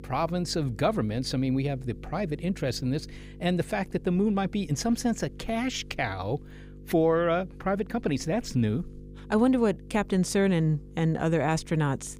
province of governments. I mean, we have the private interest in this, and the fact that the moon might be, in some sense, a cash cow for uh, private companies. That's new. I wonder what Captain Cernan and other astronauts